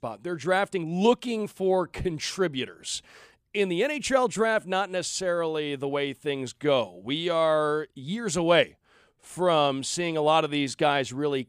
They're drafting looking for contributors in the nhl draft not necessarily the way things go we are years away from seeing a lot of these guys really